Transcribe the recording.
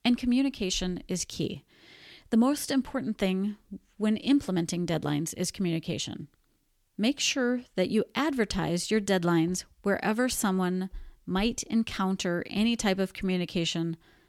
And communication is key. The most important thing when implementing deadlines is communication. Make sure that you advertise your deadlines wherever someone. Might encounter any type of communication